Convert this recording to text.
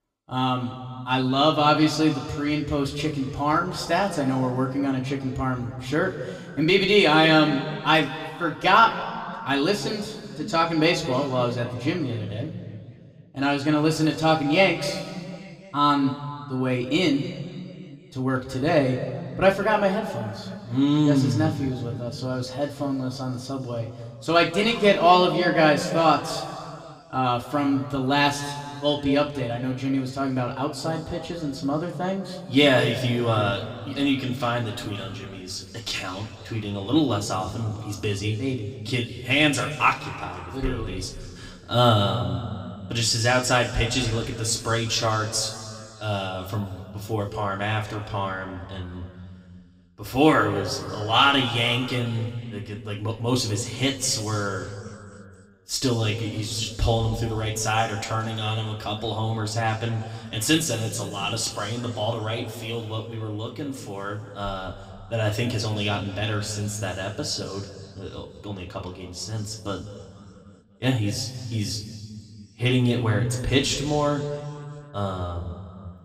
Um, I love, obviously, the pre and post Chicken Parm stats. I know we're working on a Chicken Parm shirt. And BBD, I, um, I forgot, I listened to Talking Baseball while I was at the gym the other day. And I was going to listen to Talking Yanks on the way in. To work today, but I forgot my headphones. Yes, mm. his nephew is with us, so I was headphoneless on the subway. So I didn't get all of your guys' thoughts uh, from the last Volpe update. I know Jimmy was talking about outside pitches and some other things. Yeah, if you uh, and you can find the tweet on Jimmy's account, tweeting a little less often. He's busy, baby. Kid hands are occupied with Literally. babies. Um, but just his outside pitches. You look at the spray charts uh, From before Parm, after Parm, and before it was a lot of yanking. Like, like mo- most of his hits were still like he's just pulling them through the right side or turning on him. A couple homers happen, and since then it's a lot of spraying the ball to right field. What we were looking for uh, that I think has only gotten better since that episode. Uh, only a couple games since, but yeah, he's he's hitting it where it's pitched more. Um,